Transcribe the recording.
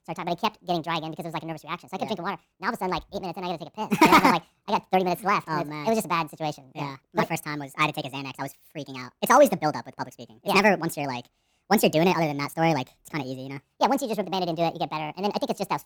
started talking, but it kept getting dry again because it was like a nervous reaction. So I kept yeah. drinking water. Now all of a sudden, like eight minutes in, I gotta take a piss. You know? I got 30 minutes left. Oh, man. It was just a bad situation. Yeah. yeah. My it, first time was I had to take a Xanax. I was freaking out. It's always the build up with public speaking. It's yeah. never once you're like once you're doing it other than that story like it's kind of easy, you know. Yeah, once you just rip the band-aid and do it, you get better. And then I think it's just those